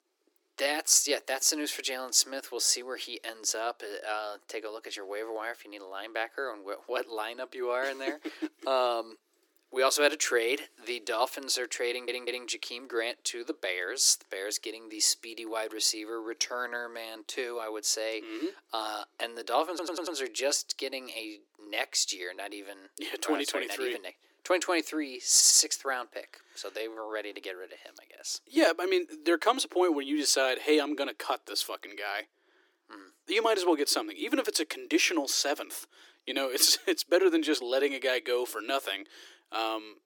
that's yeah, that's the news for Jalen Smith. We'll see where he ends up. Uh, take a look at your waiver wire if you need a linebacker on what, what lineup you are in there. um, we also had a trade. The Dolphins are trading Jakeem Grant to the Bears. The Bears getting the speedy wide receiver, returner man too, I would say. Mm-hmm. Uh, and the Dolphins are just getting a next year, not even next year. 2023 6th round pick. So they were ready to get rid of him, I guess. Yeah, I mean, there comes a point where you decide, "Hey, I'm going to cut this fucking guy." Mm-hmm. You might as well get something, even if it's a conditional 7th. You know, it's it's better than just letting a guy go for nothing. Um,